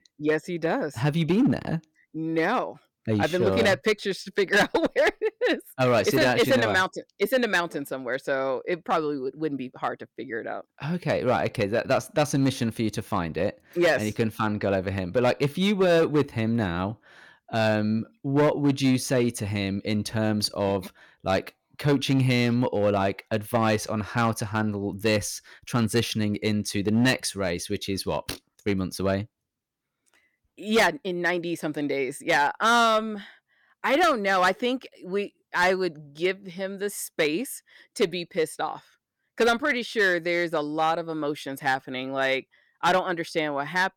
he does have you been there no Are you i've sure? been looking at pictures to figure out where it is all oh, right so it's in, it's in a mountain it's in a mountain somewhere so it probably w- wouldn't be hard to figure it out okay right okay that, that's that's a mission for you to find it Yes. And you can find over him but like if you were with him now um what would you say to him in terms of like coaching him or like advice on how to handle this transitioning into the next race which is what 3 months away yeah in 90 something days yeah um i don't know i think we i would give him the space to be pissed off cuz i'm pretty sure there's a lot of emotions happening like i don't understand what